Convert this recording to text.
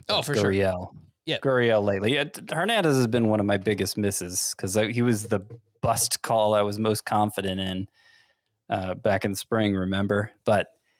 That's oh, for Gurriel. sure. Yep. Out yeah, Gurriel lately. Hernandez has been one of my biggest misses because he was the bust call I was most confident in uh, back in the spring. Remember, but